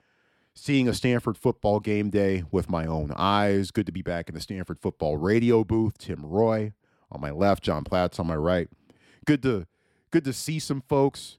Seeing a Stanford football game day with my own eyes. Good to be back in the Stanford football radio booth. Tim Roy on my left. John Platt's on my right. Good to, good to see some folks.